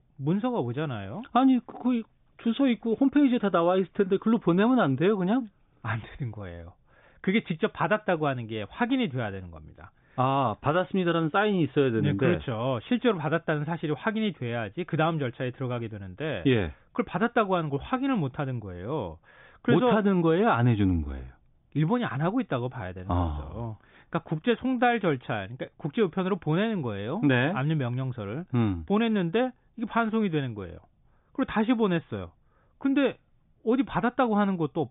문서가 오잖아요. 아니 그 주소 있고 홈페이지 에다 나와 있을 텐데 글로 보내면 안 돼요 그냥 안 되는 거예요. 그게 직접 받았다고 하는 게 확인이 돼야 되는 겁니다. 아, 받았습니다라는 사인이 있어야 되는데 네, 그렇죠. 실제로 받았다는 사실이 확인이 돼야지 그 다음 절차에 들어가게 되는데, 예. 그걸 받았다고 하는 걸 확인을 못 하는 거예요. 못 하는 거예요, 안해 주는 거예요. 일본이 안 하고 있다고 봐야 되는 아. 거죠. 그러니까 국제 송달 절차, 그러니까 국제 우편으로 보내는 거예요. 네. 압류 명령서를 음. 보냈는데 이게 반송이 되는 거예요. 그리고 다시 보냈어요. 근데 어디 받았다고 하는 것도